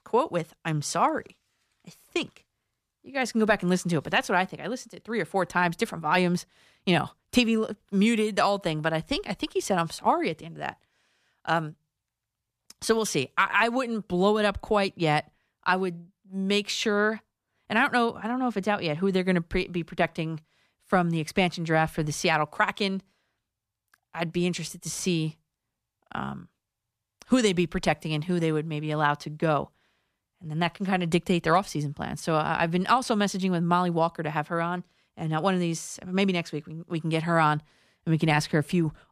quote with I'm sorry I think you guys can go back and listen to it but that's what I think I listened to it three or four times different volumes you know TV muted the whole thing but I think I think he said I'm sorry at the end of that um, so we'll see I, I wouldn't blow it up quite yet I would make sure and I don't know I don't know if it's out yet who they're gonna pre- be protecting from the expansion draft for the Seattle Kraken. I'd be interested to see um, who they'd be protecting and who they would maybe allow to go. And then that can kind of dictate their off-season plans. So uh, I've been also messaging with Molly Walker to have her on. And at one of these, maybe next week, we can, we can get her on and we can ask her a few